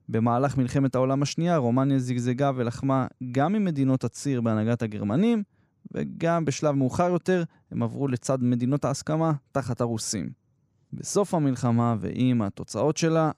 במהלך מלחמת העולם השנייה רומניה זגזגה ולחמה גם עם מדינות הציר בהנהגת הגרמנים, וגם בשלב מאוחר יותר הם עברו לצד מדינות ההסכמה תחת הרוסים. בסוף המלחמה ועם התוצאות שלה,